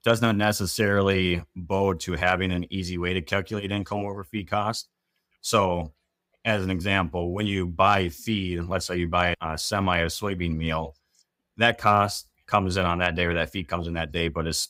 does not necessarily bode to having an easy way to calculate income over feed cost. So, as an example, when you buy feed, let's say you buy a semi of soybean meal. That cost comes in on that day, or that feed comes in that day, but is